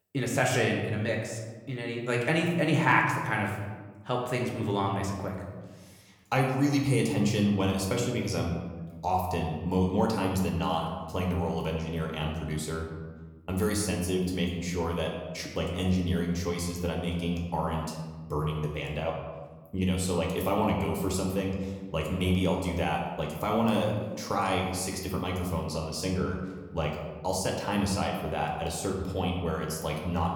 in a session, in a mix, in any like any any hacks that kind of help things move along nice and quick? I really pay attention when, especially because I'm. Often, mo- more times than not, playing the role of engineer and producer, I'm very sensitive to making sure that tr- like engineering choices that I'm making aren't burning the band out. You know, so like if I want to go for something, like maybe I'll do that. Like if I want to try six different microphones on the singer, like I'll set time aside for that at a certain point where it's like not